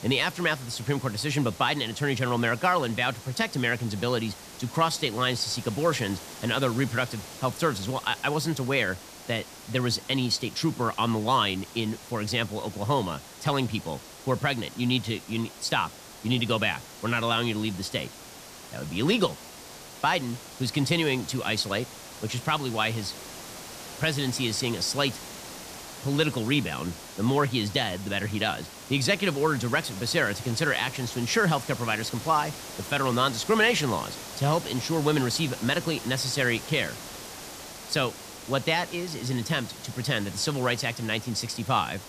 In the aftermath of the Supreme Court decision, both Biden and Attorney General Merrick Garland vowed to protect Americans' abilities to cross state lines to seek abortions and other reproductive health services. Well, I wasn't aware that there was any state trooper on the line in, for example, Oklahoma, telling people who are pregnant, you need to you need, stop. You need to go back. We're not allowing you to leave the state. That would be illegal. Biden, who's continuing to isolate, which is probably why his presidency is seeing a slight Political rebound. The more he is dead, the better he does. The executive order directs Becerra to consider actions to ensure healthcare providers comply with federal non-discrimination laws to help ensure women receive medically necessary care. So, what that is is an attempt to pretend that the Civil Rights Act of